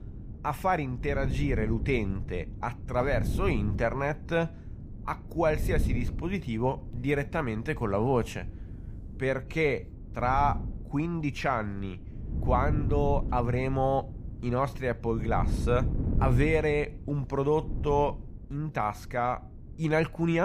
A far interagire l'utente attraverso internet a qualsiasi dispositivo direttamente con la voce. Perché tra 15 anni, quando avremo i nostri Apple Glass, avere un prodotto in tasca in alcuni